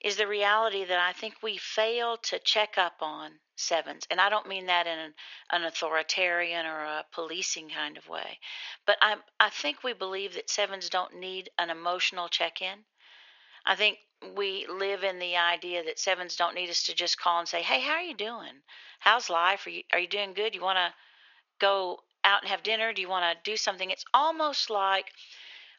is the reality that i think we fail to check up on sevens and i don't mean that in an, an authoritarian or a policing kind of way but i i think we believe that sevens don't need an emotional check in i think we live in the idea that sevens don't need us to just call and say hey how are you doing how's life are you, are you doing good do you want to go out and have dinner do you want to do something it's almost like